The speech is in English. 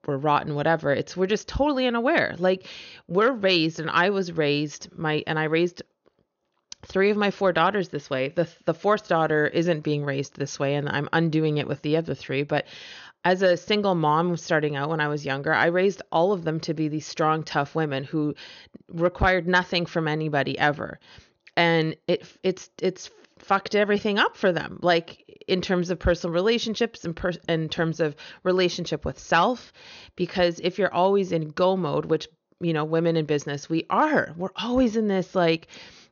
we're rotten whatever it's we're just totally unaware like we're raised and i was raised my and i raised 3 of my 4 daughters this way. The the fourth daughter isn't being raised this way and I'm undoing it with the other three, but as a single mom starting out when I was younger, I raised all of them to be these strong tough women who required nothing from anybody ever. And it it's it's fucked everything up for them, like in terms of personal relationships and in, pers- in terms of relationship with self because if you're always in go mode, which, you know, women in business, we are. We're always in this like